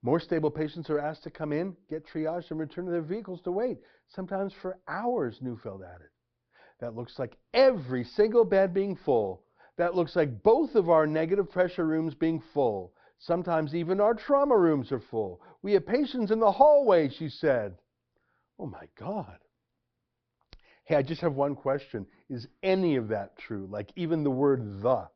More stable patients are asked to come in, get triaged, and return to their vehicles to wait, sometimes for hours, Neufeld added. That looks like every single bed being full. That looks like both of our negative pressure rooms being full. Sometimes even our trauma rooms are full. We have patients in the hallway, she said. Oh my God. Hey, I just have one question. Is any of that true? Like even the word the?